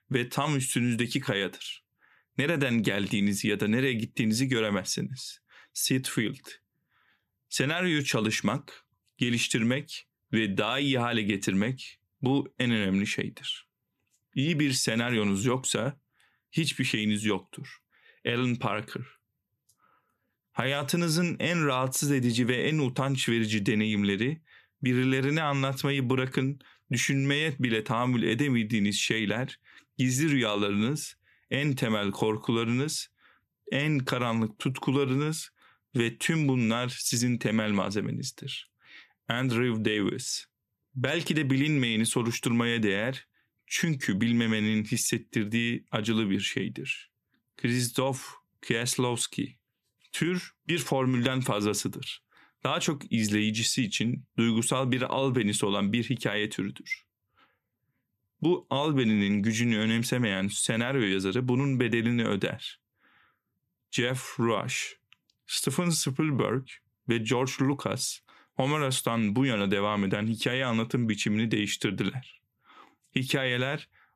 ve tam üstünüzdeki kayadır. Nereden geldiğinizi ya da nereye gittiğinizi göremezsiniz. Sitfield. Senaryo çalışmak, geliştirmek ve daha iyi hale getirmek bu en önemli şeydir. İyi bir senaryonuz yoksa hiçbir şeyiniz yoktur. ...Ellen Parker. Hayatınızın en rahatsız edici ve en utanç verici deneyimleri, birilerini anlatmayı bırakın, düşünmeye bile tahammül edemediğiniz şeyler, gizli rüyalarınız en temel korkularınız, en karanlık tutkularınız ve tüm bunlar sizin temel malzemenizdir. Andrew Davis. Belki de bilinmeyeni soruşturmaya değer, çünkü bilmemenin hissettirdiği acılı bir şeydir. Krzysztof Kieslowski. Tür bir formülden fazlasıdır. Daha çok izleyicisi için duygusal bir albenisi olan bir hikaye türüdür. Bu albeninin gücünü önemsemeyen senaryo yazarı bunun bedelini öder. Jeff Rush, Stephen Spielberg ve George Lucas Homeros'tan bu yana devam eden hikaye anlatım biçimini değiştirdiler. Hikayeler